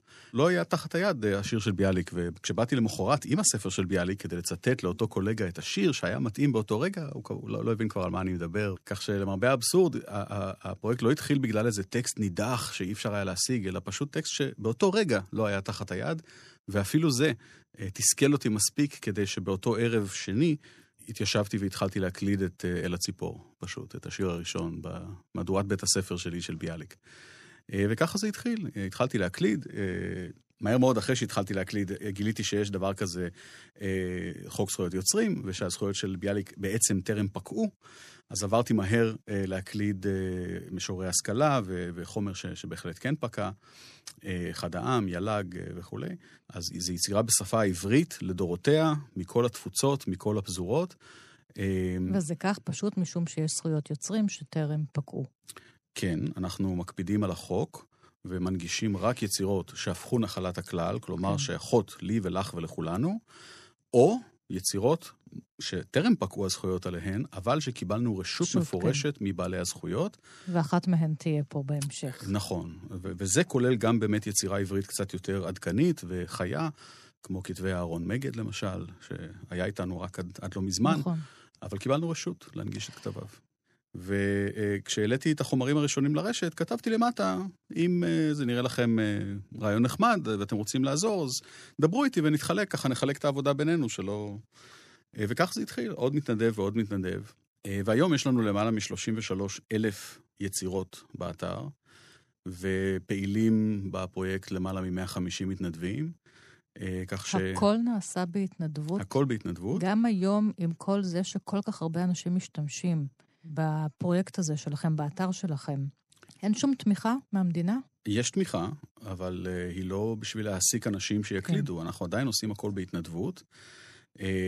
לא היה תחת היד השיר של ביאליק. וכשבאתי למחרת עם הספר של ביאליק כדי לצטט לאותו קולגה את השיר שהיה מתאים באותו רגע, הוא לא, לא הבין כבר על מה אני מדבר. כך שלמרבה האבסורד, הפרויקט לא התחיל בגלל איזה טקסט נידח שאי אפשר היה להשיג, אלא פשוט טקסט שבאותו רגע לא היה תחת היד, ואפילו זה תסכל אותי מספיק כדי שבאותו ערב שני... התיישבתי והתחלתי להקליד את אל הציפור, פשוט, את השיר הראשון במהדורת בית הספר שלי של ביאליק. וככה זה התחיל, התחלתי להקליד. מהר מאוד אחרי שהתחלתי להקליד, גיליתי שיש דבר כזה חוק זכויות יוצרים, ושהזכויות של ביאליק בעצם טרם פקעו, אז עברתי מהר להקליד משורי השכלה וחומר שבהחלט כן פקע, אחד העם, יל"ג וכולי, אז זו יצירה בשפה העברית לדורותיה, מכל התפוצות, מכל הפזורות. וזה כך פשוט משום שיש זכויות יוצרים שטרם פקעו. כן, אנחנו מקפידים על החוק. ומנגישים רק יצירות שהפכו נחלת הכלל, כלומר כן. שייכות לי ולך ולכולנו, או יצירות שטרם פקעו הזכויות עליהן, אבל שקיבלנו רשות שוט, מפורשת כן. מבעלי הזכויות. ואחת מהן תהיה פה בהמשך. נכון, ו- וזה כולל גם באמת יצירה עברית קצת יותר עדכנית וחיה, כמו כתבי אהרון מגד למשל, שהיה איתנו רק עד, עד לא מזמן, נכון. אבל קיבלנו רשות להנגיש את כתביו. וכשהעליתי את החומרים הראשונים לרשת, כתבתי למטה, אם זה נראה לכם רעיון נחמד ואתם רוצים לעזור, אז דברו איתי ונתחלק, ככה נחלק את העבודה בינינו, שלא... וכך זה התחיל, עוד מתנדב ועוד מתנדב. והיום יש לנו למעלה מ-33 אלף יצירות באתר, ופעילים בפרויקט למעלה מ-150 מתנדבים, כך הכל ש... הכל נעשה בהתנדבות? הכל בהתנדבות? גם היום, עם כל זה שכל כך הרבה אנשים משתמשים, בפרויקט הזה שלכם, באתר שלכם. אין שום תמיכה מהמדינה? יש תמיכה, אבל היא לא בשביל להעסיק אנשים שיקלידו. כן. אנחנו עדיין עושים הכל בהתנדבות.